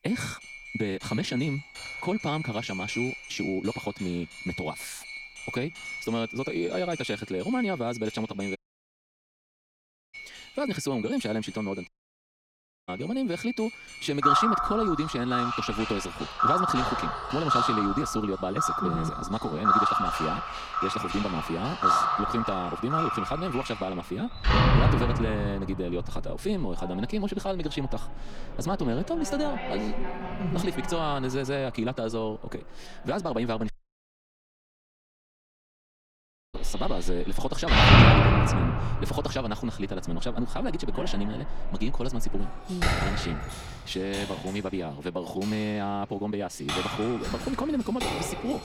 איך בחמש שנים כל פעם קרה שם משהו שהוא לא פחות ממטורף, אוקיי? זאת אומרת, זאת העיירה הייתה שייכת לרומניה, ואז ב-1941 ואז נכנסו ההונגרים, שהיה להם שלטון מאוד אנטישמי, הגרמנים, והחליטו שמגרשים את כל היהודים שאין להם תושבות או אזרחות. ואז מתחילים חוקים. כמו למשל שליהודי אסור להיות בעל עסק, mm-hmm. אז מה קורה? נגיד יש לך מאפייה ויש לך עובדים במאפייה, אז לוקחים את העובדים האלה, לוקחים אחד מהם, והוא עכשיו בעל המאפייה, ואת עוברת לנגיד להיות אחת האופים, או אחד המנקים, או שבכלל מגרשים אותך. אז מה את אומרת? טוב, נסתדר, אז mm-hmm. נחליף מקצוע, זה, זה, הקהילה תעזור, אוקיי. Okay. ואז ב-44 נכנסים סבבה, אז לפחות עכשיו אנחנו נהיה הריבון על עצמנו. לפחות עכשיו אנחנו נחליט על עצמנו. עכשיו, אני חייב להגיד שבכל השנים האלה מגיעים כל הזמן סיפורים. Mm. על אנשים שברחו מבאביאר, וברחו מהפורגום ביעשי, וברחו מכל מיני מקומות וסיפרו.